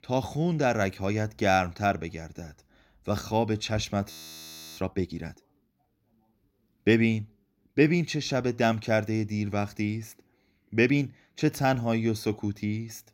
تا خون در رکهایت گرمتر بگردد و خواب چشمت را بگیرد. ببین، ببین چه شب دم کرده دیر وقتی است. ببین چه تنهایی و سکوتی است.